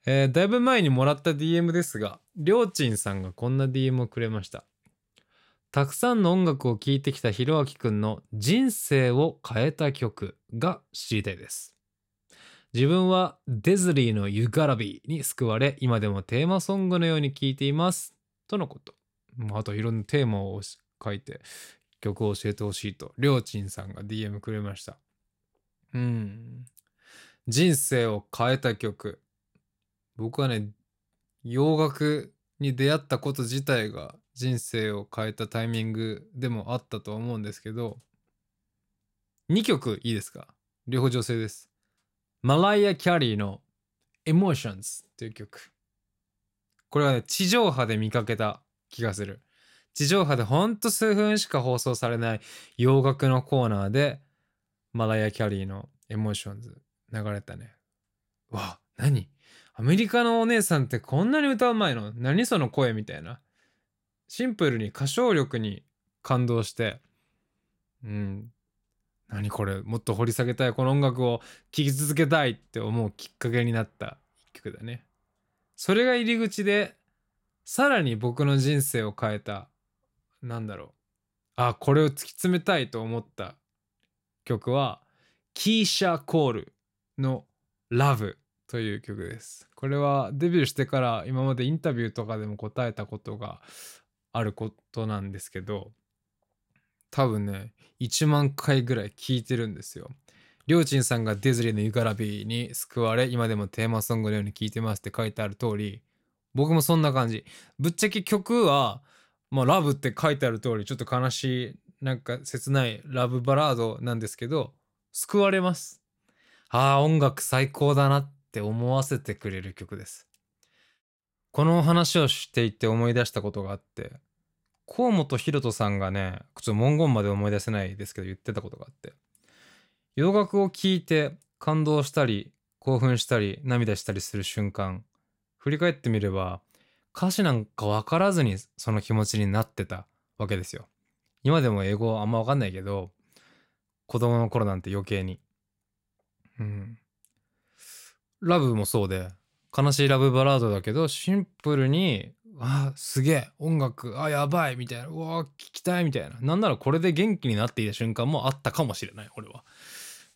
えー、だいぶ前にもらった DM ですがりょうちんさんがこんな DM をくれましたたくさんの音楽を聴いてきたひろあきくんの人生を変えた曲が知りたいです。自分はデズリーの湯ガラビに救われ今でもテーマソングのように聴いていますとのこと。あといろんなテーマを書いて曲を教えてほしいとりょうちんさんが DM くれました。うん。人生を変えた曲。僕はね洋楽に出会ったこと自体が人生を変えたタイミングでもあったと思うんですけど2曲いいですか両方女性ですマライア・キャリーの「エモーションズ」という曲これは、ね、地上波で見かけた気がする地上波でほんと数分しか放送されない洋楽のコーナーでマライア・キャリーの「エモーションズ」流れたねうわ何アメリカのお姉さんってこんなに歌う前の何その声みたいなシンプルに歌唱力に感動してうん何これもっと掘り下げたいこの音楽を聴き続けたいって思うきっかけになった一曲だねそれが入り口でさらに僕の人生を変えた何だろうああこれを突き詰めたいと思った曲はキーーシャコールのラブという曲ですこれはデビューしてから今までインタビューとかでも答えたことがあることなんですけど多分ね「1万回ぐらい聞い聞てるんですよりょうちんさんがディズリーのゆがらびに救われ今でもテーマソングのように聞いてます」って書いてある通り僕もそんな感じぶっちゃけ曲は「まあ、ラブ」って書いてある通りちょっと悲しいなんか切ないラブバラードなんですけど救われますああ音楽最高だなって思わせてくれる曲です。この話をしていて思い出したことがあって、河本宏斗さんがね、文言まで思い出せないですけど言ってたことがあって、洋楽を聴いて感動したり、興奮したり、涙したりする瞬間、振り返ってみれば、歌詞なんか分からずにその気持ちになってたわけですよ。今でも英語はあんま分かんないけど、子供の頃なんて余計に。うん。ラブもそうで、悲しいラブバラードだけどシンプルに「あすげえ音楽あやばい」みたいな「うわ聞きたい」みたいななんならこれで元気になっていた瞬間もあったかもしれない俺は